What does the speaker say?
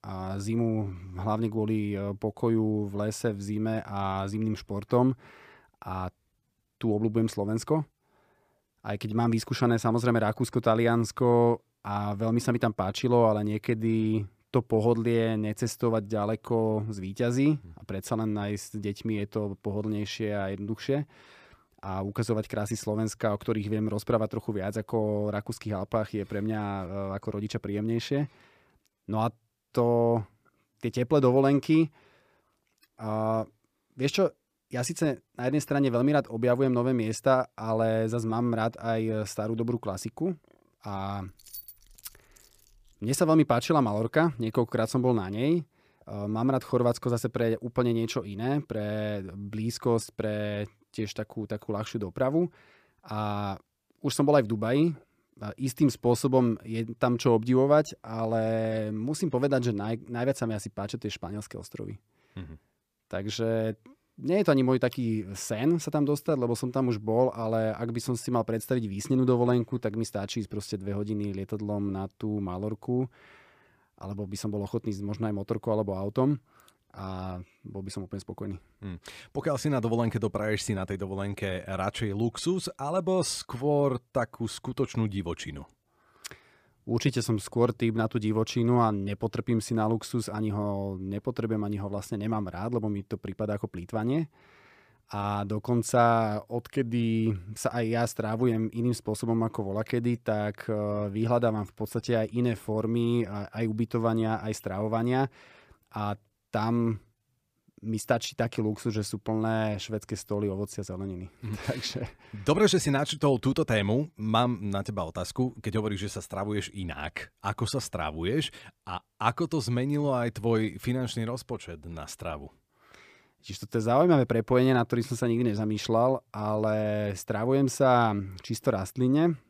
A zimu hlavne kvôli pokoju v lese v zime a zimným športom a tu obľúbujem Slovensko. Aj keď mám vyskúšané samozrejme Rakúsko, Taliansko a veľmi sa mi tam páčilo, ale niekedy to pohodlie necestovať ďaleko z výťazí a predsa len aj s deťmi je to pohodlnejšie a jednoduchšie a ukazovať krásy Slovenska, o ktorých viem rozprávať trochu viac ako o Rakúskych Alpách je pre mňa ako rodiča príjemnejšie. No a to, tie teplé dovolenky. A, vieš čo, ja síce na jednej strane veľmi rád objavujem nové miesta, ale zase mám rád aj starú, dobrú klasiku. A mne sa veľmi páčila Malorka. niekoľkokrát som bol na nej. Mám rád Chorvátsko zase pre úplne niečo iné. Pre blízkosť, pre tiež takú, takú ľahšiu dopravu. A už som bol aj v Dubaji. A istým spôsobom je tam čo obdivovať, ale musím povedať, že naj, najviac sa mi asi páčia tie španielské ostrovy. Mhm. Takže nie je to ani môj taký sen sa tam dostať, lebo som tam už bol, ale ak by som si mal predstaviť výsnenú dovolenku, tak mi stačí ísť proste dve hodiny lietadlom na tú malorku, alebo by som bol ochotný ísť možno aj motorkou alebo autom a bol by som úplne spokojný. Hmm. Pokiaľ si na dovolenke dopraješ, si na tej dovolenke radšej luxus alebo skôr takú skutočnú divočinu? Určite som skôr typ na tú divočinu a nepotrpím si na luxus, ani ho nepotrebujem, ani ho vlastne nemám rád, lebo mi to prípada ako plýtvanie. A dokonca odkedy sa aj ja strávujem iným spôsobom ako volakedy, tak vyhľadávam v podstate aj iné formy, aj ubytovania, aj strávovania. A tam mi stačí taký luxus, že sú plné švedské stoly, ovocia a zeleniny. Hm. Takže... Dobre, že si načítal túto tému. Mám na teba otázku, keď hovoríš, že sa stravuješ inak. Ako sa stravuješ a ako to zmenilo aj tvoj finančný rozpočet na stravu? Čiže to je zaujímavé prepojenie, na ktorý som sa nikdy nezamýšľal, ale stravujem sa čisto rastline.